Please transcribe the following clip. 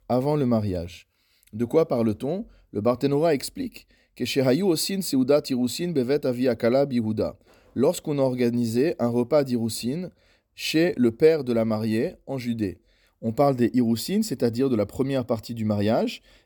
avant le mariage. De quoi parle-t-on? Le Barthénoir explique. Lorsqu'on a organisé un repas d'hirousine chez le père de la mariée en Judée, on parle des hirousines, c'est-à-dire de la première partie du mariage,